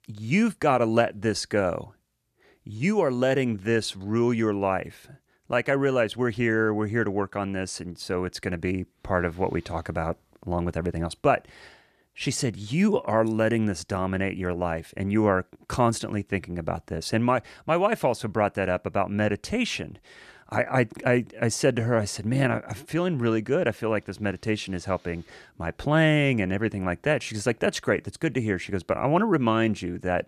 You've got to let this go. You are letting this rule your life. Like I realize we're here we're here to work on this, and so it's going to be part of what we talk about, along with everything else. But she said, you are letting this dominate your life, and you are constantly thinking about this and my my wife also brought that up about meditation. I, I, I said to her, I said, Man, I'm feeling really good. I feel like this meditation is helping my playing and everything like that. She goes, like, that's great. That's good to hear. She goes, but I want to remind you that